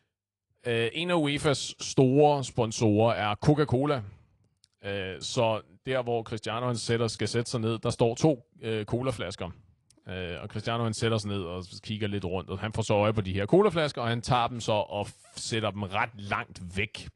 En af UEFA's store sponsorer er Coca-Cola, så der hvor Cristiano han sætter, skal sætte sig ned, der står to colaflasker. Øh, og Christiano, han sætter sig ned og kigger lidt rundt. og Han får så øje på de her colaflasker og han tager dem så og f- sætter dem ret langt væk